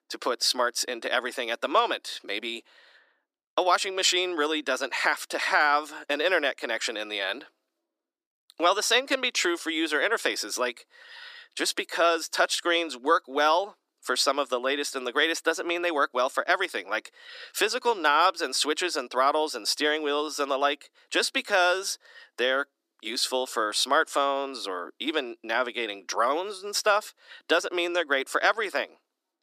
to put smarts into everything at the moment. Maybe. A washing machine really doesn't have to have an internet connection in the end. Well, the same can be true for user interfaces. Like just because touchscreens work well for some of the latest and the greatest doesn't mean they work well for everything. Like physical knobs and switches and throttles and steering wheels and the like, just because they're useful for smartphones or even navigating drones and stuff doesn't mean they're great for everything.